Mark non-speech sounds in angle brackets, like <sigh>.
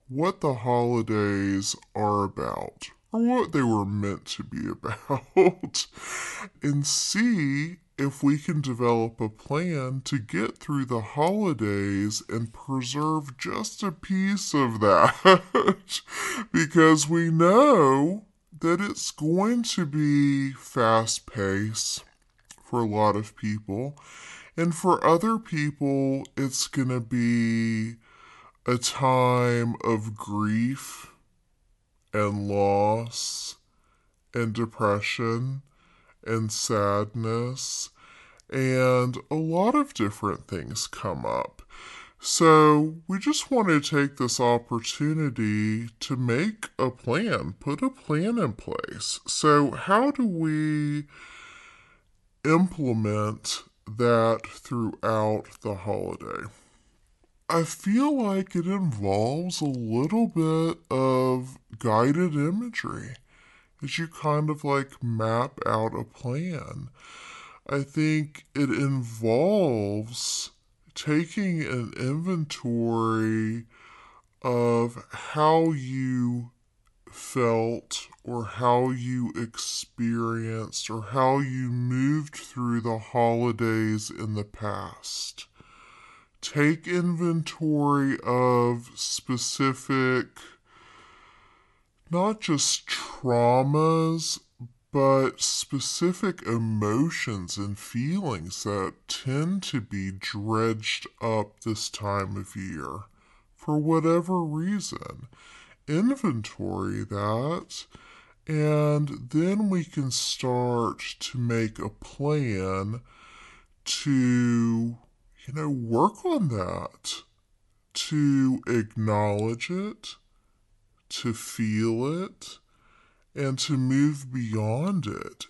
what the holidays are about or what they were meant to be about <laughs> and see if we can develop a plan to get through the holidays and preserve just a piece of that <laughs> because we know that it's going to be fast pace for a lot of people and for other people it's going to be a time of grief and loss and depression and sadness, and a lot of different things come up. So, we just want to take this opportunity to make a plan, put a plan in place. So, how do we implement that throughout the holiday? I feel like it involves a little bit of guided imagery as you kind of like map out a plan. I think it involves taking an inventory of how you. Felt or how you experienced or how you moved through the holidays in the past. Take inventory of specific, not just traumas, but specific emotions and feelings that tend to be dredged up this time of year for whatever reason. Inventory that, and then we can start to make a plan to, you know, work on that, to acknowledge it, to feel it. And to move beyond it